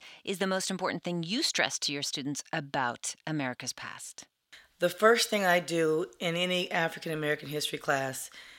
is the most important thing you stress to your students about America's past? The first thing I do in any African American history class